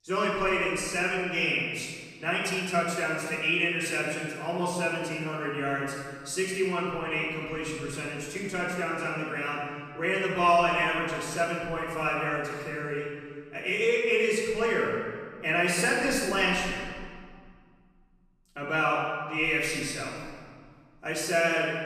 He's only played in seven games, 19 touchdowns to eight interceptions, almost 1,700 yards, 61.8 completion percentage, two touchdowns on the ground, ran the ball an average of 7.5 yards a carry. It, it, it is clear, and I said this last year about the AFC South. I said,